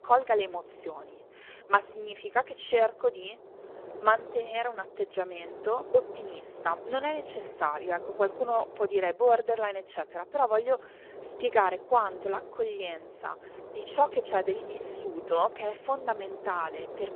le emozioni, ma significa che cerco di. Mantenere un atteggiamento ottimista non è necessario, ecco. Qualcuno può dire borderline, eccetera. però voglio spiegare quanto l'accoglienza di ciò che c'è del vissuto, che è fondamentale per